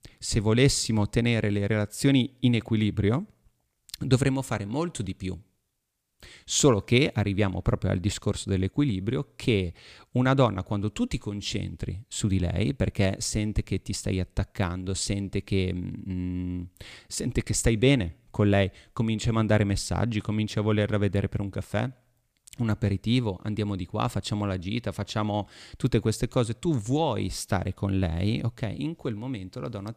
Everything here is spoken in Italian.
se volessimo tenere le relazioni in equilibrio, dovremmo fare molto di più. Solo che arriviamo proprio al discorso dell'equilibrio, che una donna quando tu ti concentri su di lei, perché sente che ti stai attaccando, sente che, mm, sente che stai bene con lei, comincia a mandare messaggi, comincia a volerla vedere per un caffè, un aperitivo, andiamo di qua, facciamo la gita, facciamo tutte queste cose, tu vuoi stare con lei, ok, in quel momento la donna